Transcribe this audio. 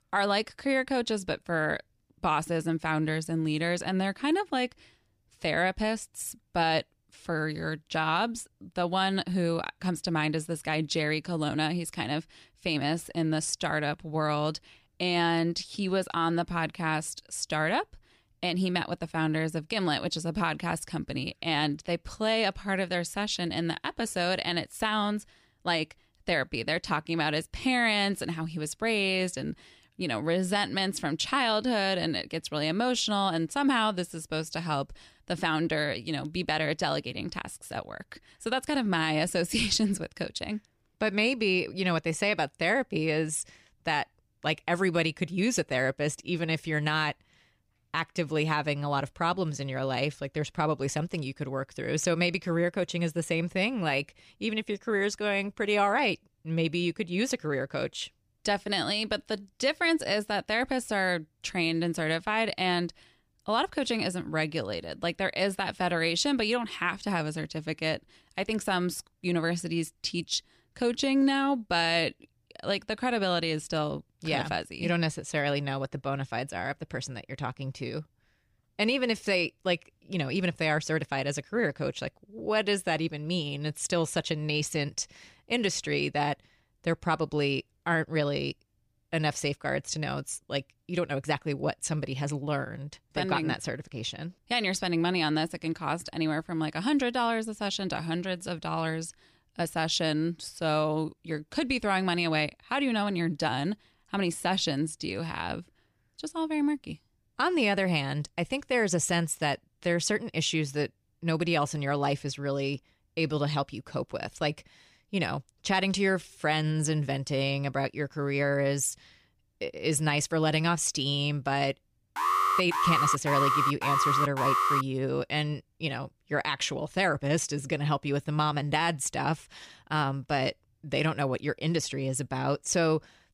are like career coaches, but for bosses and founders and leaders, and they're kind of like therapists, but for your jobs. The one who comes to mind is this guy, Jerry Colonna. He's kind of famous in the startup world. And he was on the podcast Startup and he met with the founders of Gimlet which is a podcast company and they play a part of their session in the episode and it sounds like therapy they're talking about his parents and how he was raised and you know resentments from childhood and it gets really emotional and somehow this is supposed to help the founder you know be better at delegating tasks at work so that's kind of my associations with coaching but maybe you know what they say about therapy is that like everybody could use a therapist even if you're not Actively having a lot of problems in your life, like there's probably something you could work through. So maybe career coaching is the same thing. Like, even if your career is going pretty all right, maybe you could use a career coach. Definitely. But the difference is that therapists are trained and certified, and a lot of coaching isn't regulated. Like, there is that federation, but you don't have to have a certificate. I think some universities teach coaching now, but like the credibility is still. Kind yeah, fuzzy. You don't necessarily know what the bona fides are of the person that you're talking to. And even if they like, you know, even if they are certified as a career coach, like what does that even mean? It's still such a nascent industry that there probably aren't really enough safeguards to know it's like you don't know exactly what somebody has learned that gotten that certification. Yeah, and you're spending money on this. It can cost anywhere from like hundred dollars a session to hundreds of dollars a session. So you could be throwing money away. How do you know when you're done? how many sessions do you have it's just all very murky on the other hand i think there's a sense that there are certain issues that nobody else in your life is really able to help you cope with like you know chatting to your friends inventing about your career is is nice for letting off steam but they can't necessarily give you answers that are right for you and you know your actual therapist is going to help you with the mom and dad stuff um, but they don't know what your industry is about so